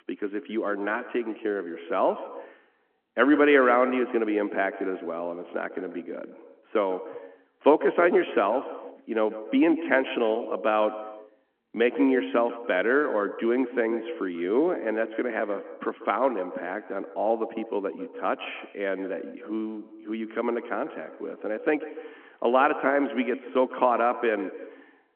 because if you are not taking care of yourself everybody around you is going to be impacted as well and it's not going to be good so focus on yourself you know be intentional about making yourself better or doing things for you and that's going to have a profound impact on all the people that you touch and that who, who you come into contact with and i think a lot of times we get so caught up in